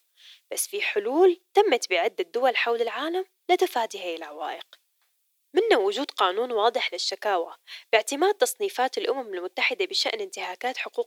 بس في حلول تمت بعده دول حول العالم لتفادي هاي العوائق. منا وجود قانون واضح للشكاوى، باعتماد تصنيفات الأمم المتحدة بشأن انتهاكات